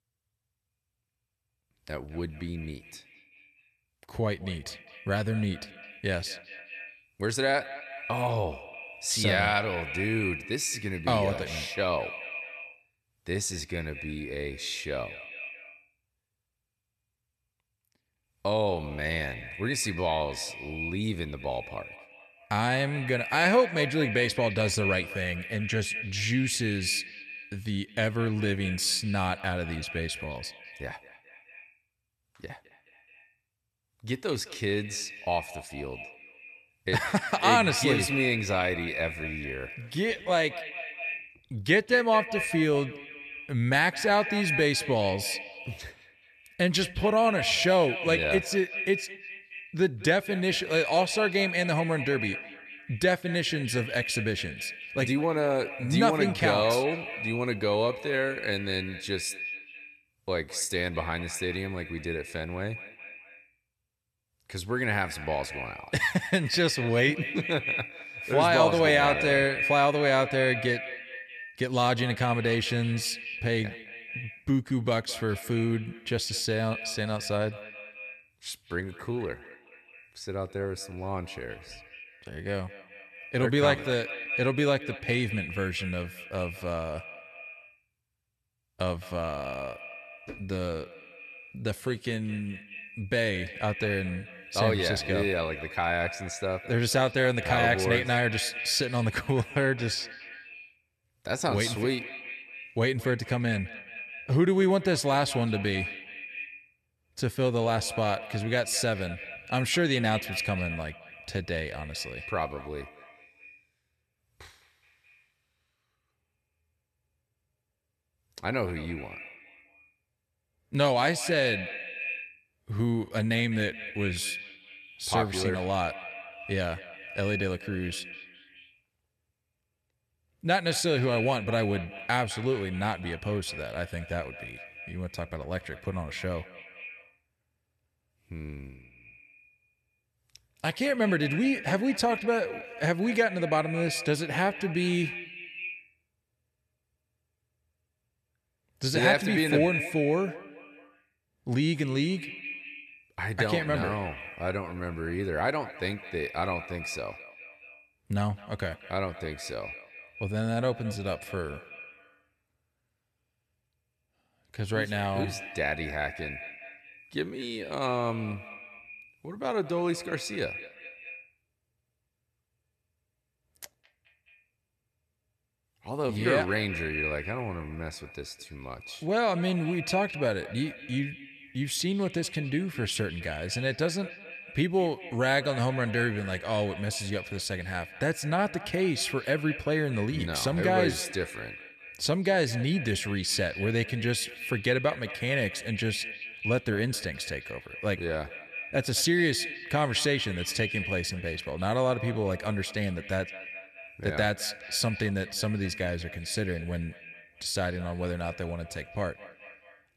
That would be neat. Quite neat. Rather neat. Yes. Where's it at? Oh. Seattle. Sorry. Dude. This is gonna be oh, a show. This is gonna be a show. Oh man. We're gonna see balls leaving the ballpark. I'm gonna I hope Major League Baseball does the right thing and just juices the ever living snot out of these baseballs. Yeah. Get those kids off the field. It, it honestly gives me anxiety every year. Get like get them off the field, max out these baseballs, and just put on a show. Like yeah. it's a, it's the definition like, all star game and the home run derby definitions of exhibitions. Like do you wanna, do you wanna go? Do you wanna go up there and then just like stand behind the stadium like we did at Fenway? 'Cause we're gonna have some balls going out. and just wait. Fly all the way out there. there. Fly all the way out there, get get lodging accommodations, pay yeah. buku bucks for food just to sit out stand outside. Just bring a cooler. Sit out there with some lawn chairs. There you go. It'll They're be coming. like the it'll be like the pavement version of, of uh of uh the the freaking bay out there in San oh Francisco. yeah, yeah, like the kayaks and stuff. They're just out there in the Power kayaks. Boards. Nate and I are just sitting on the cooler, just that's sweet, for, waiting for it to come in. Who do we want this last one to be to fill the last spot? Because we got seven. I'm sure the announcement's coming like today. Honestly, probably. I know who you want. No, I said who a name that was seen a lot yeah la de la cruz not necessarily who i want but i would absolutely not be opposed to that i think that would be you want to talk about electric putting on a show hmm i can't remember did we have we talked about have we gotten to the bottom of this does it have to be does it have, it have to, to be, be four in the- and four league and league i do not remember know. I don't remember either. I don't think that. I don't think so. No. Okay. I don't think so. Well, then that opens it up for. Because right now, who's daddy hacking? Give me. Um. What about Adolis Garcia? Although if yeah. you're a ranger, you're like, I don't want to mess with this too much. Well, I mean, we talked about it. You, you, you've seen what this can do for certain guys, and it doesn't. People rag on the home run derby and like, oh, it messes you up for the second half. That's not the case for every player in the league. No, some guys different. Some guys need this reset where they can just forget about mechanics and just let their instincts take over. Like, yeah, that's a serious conversation that's taking place in baseball. Not a lot of people like understand that that that, yeah. that that's something that some of these guys are considering when deciding on whether or not they want to take part.